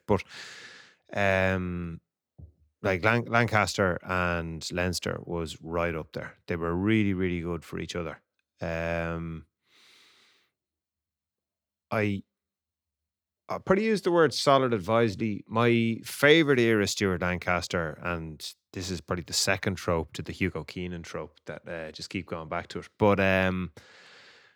but um. Like Lancaster and Leinster was right up there. They were really, really good for each other. Um, I pretty use the word "solid" advisedly. My favourite era is Stuart Lancaster, and this is probably the second trope to the Hugo Keenan trope that uh, just keep going back to it. But um,